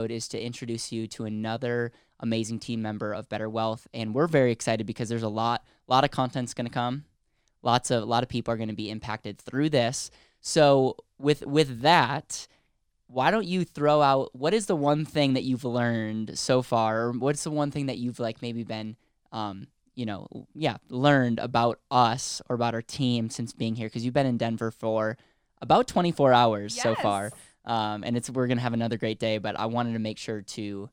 is to introduce you to another amazing team member of better wealth and we're very excited because there's a lot a lot of content's going to come lots of a lot of people are going to be impacted through this so with with that why don't you throw out what is the one thing that you've learned so far or what's the one thing that you've like maybe been um you know yeah learned about us or about our team since being here because you've been in denver for about 24 hours yes. so far um, and it's we're gonna have another great day, but I wanted to make sure to